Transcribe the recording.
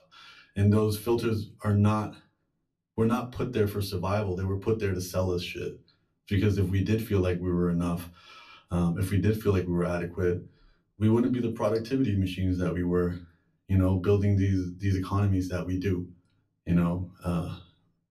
And those filters are not, we're not put there for survival. They were put there to sell us shit because if we did feel like we were enough, um, if we did feel like we were adequate, we wouldn't be the productivity machines that we were, you know, building these, these economies that we do, you know, uh,